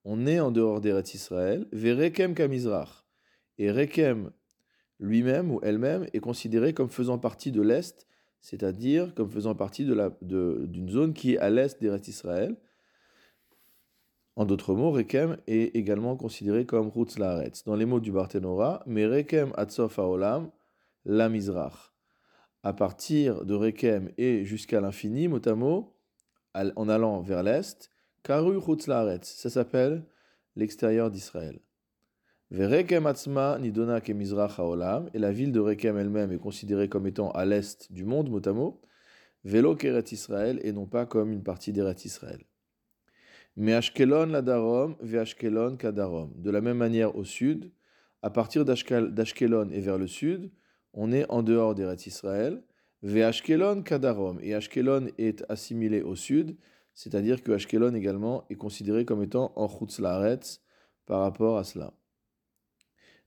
on est en dehors d'Eret Israël, vers Rekem kamizrach. Et Rekem lui-même ou elle-même est considérée comme faisant partie de l'Est. C'est-à-dire comme faisant partie de la, de, d'une zone qui est à l'est des restes d'Israël. En d'autres mots, Rekem est également considéré comme Rutzlaretz. Dans les mots du Barthénora, mais Rekem Atsof Ha'olam, la À partir de Rekem et jusqu'à l'infini, motamo, en allant vers l'est, Karu Rutzlaretz, ça s'appelle l'extérieur d'Israël atzma nidona et la ville de Rekem elle-même est considérée comme étant à l'est du monde vélo vélokeret Israël et non pas comme une partie d'Irret Israël. Mais Ashkelon la Ashkelon De la même manière au sud, à partir d'Ashkelon et vers le sud, on est en dehors d'Irret Israël, vé Ashkelon k'adarom et Ashkelon est assimilé au sud, c'est-à-dire que Ashkelon également est considéré comme étant en hutz laaretz par rapport à cela.